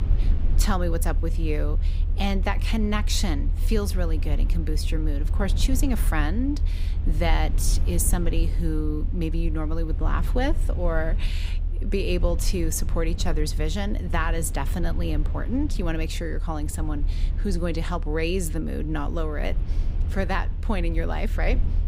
Tell me what's up with you." And that connection feels really good and can boost your mood. Of course, choosing a friend that is somebody who maybe you normally would laugh with or be able to support each other's vision, that is definitely important. You want to make sure you're calling someone who's going to help raise the mood, not lower it. For that point in your life, right?